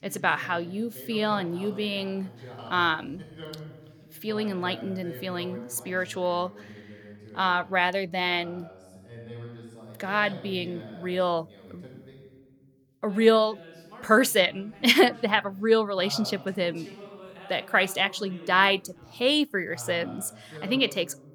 It's about how you feel and you being um, feeling enlightened and feeling spiritual uh, rather than God being real a real person to have a real relationship with him that Christ actually died to pay for your sins. I think it takes